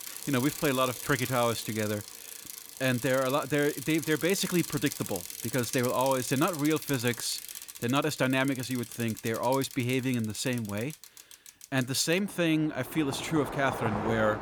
you know we've played a lot of tricky towers together, and they're a lot they're they, they're basically predictable because they will always they're not real physics they're not as dynamic as you would think they're always behaving in the same way, and the same thing I feel is true of Catherine where.